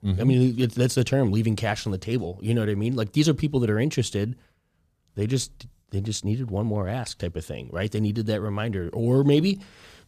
Mm-hmm. I mean, it's, that's the term "leaving cash on the table." You know what I mean? Like these are people that are interested. They just they just needed one more ask type of thing, right? They needed that reminder, or maybe